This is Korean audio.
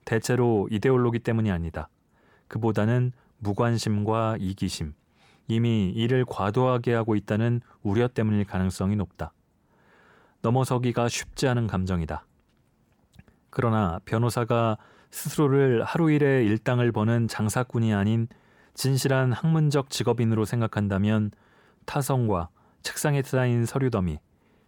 대체로 이데올로기 때문이 아니다. 그보다는 무관심과 이기심, 이미 이를 과도하게 하고 있다는 우려 때문일 가능성이 높다. 넘어서기가 쉽지 않은 감정이다. 그러나 변호사가 스스로를 하루 일에 일당을 버는 장사꾼이 아닌 진실한 학문적 직업인으로 생각한다면 타성과 책상에 쌓인 서류더미,